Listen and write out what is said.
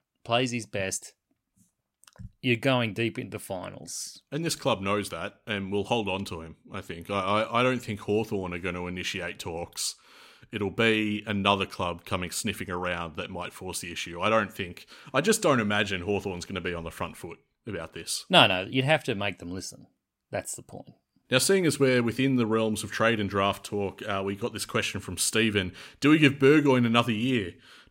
plays his best you're going deep into finals. And this club knows that and will hold on to him, I think. I I don't think Hawthorne are going to initiate talks. It'll be another club coming sniffing around that might force the issue. I don't think, I just don't imagine Hawthorne's going to be on the front foot about this. No, no, you'd have to make them listen. That's the point. Now, seeing as we're within the realms of trade and draft talk, uh, we got this question from Stephen Do we give Burgoyne another year?